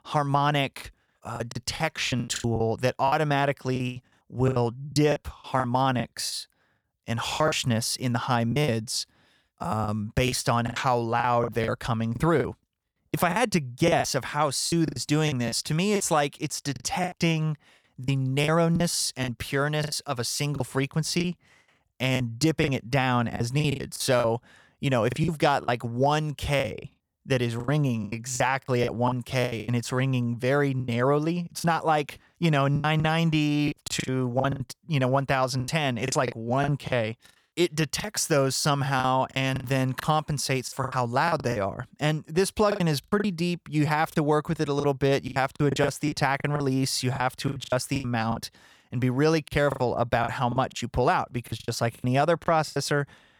harmonic uh, detection tool that automatically will dip harmonics and harshness in the high mids um, based on how loud they're coming through if i had to guess of how sooth is doing this to me it's like it's detecting the narrowness and pureness of a single frequency and dipping it down as needed so you know if you've got like one k that is ringing exactly at 1K and it's ringing very narrowly. It's not like, you know, 990 to 1, you know, 1,010. It's like 1K. It detects those somehow and then compensates for how loud they are. And this plugin is pretty deep. You have to work with it a little bit. You have to adjust the attack and release. You have to adjust the amount and be really careful about how much you pull out because just like any other processor,